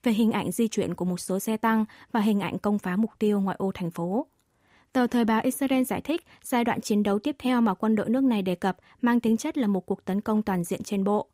về hình ảnh di chuyển của một số xe tăng và hình ảnh công phá mục tiêu ngoại ô thành phố. Tờ Thời báo Israel giải thích giai đoạn chiến đấu tiếp theo mà quân đội nước này đề cập mang tính chất là một cuộc tấn công toàn diện trên bộ.